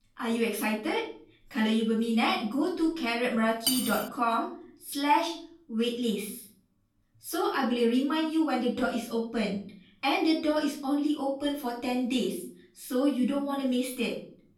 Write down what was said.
Are you excited? Kalau you berminat, go to carrotmeraki.com slash waitlist. So I boleh remind you when the door is open. And the door is only open for 10 days. So you don't want to miss it.